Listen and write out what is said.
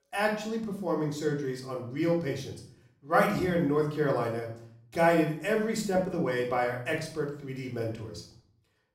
actually performing surgeries on real patients right here in North Carolina, guided every step of the way by our expert 3D mentors.